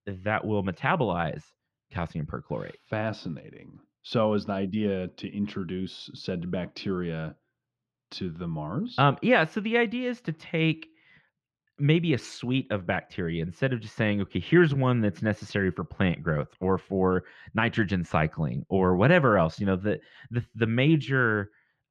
that will metabolize calcium perchlorate. Fascinating. So is the idea to introduce said bacteria to the mars um, yeah so the idea is to take maybe a suite of bacteria instead of just saying okay here's one that's necessary for plant growth or for nitrogen cycling or whatever else you know the the, the major